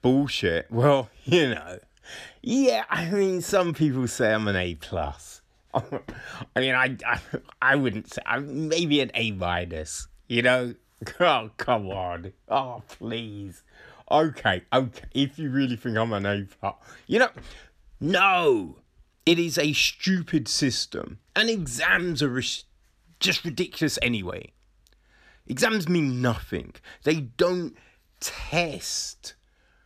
bullshit. Well, you know, yeah. I mean, some people say I'm an A plus. I mean, I, I, I wouldn't say I'm maybe an A minus. You know, oh come on, oh please, okay, okay. If you really think I'm an A plus. you know, no, it is a stupid system. And exams are just ridiculous anyway. Exams mean nothing. They don't test.